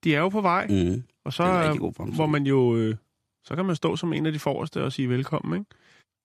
De er jo på vej. Mm-hmm. Og så er jeg hvor man jo... Øh, så kan man stå som en af de forreste og sige velkommen, ikke?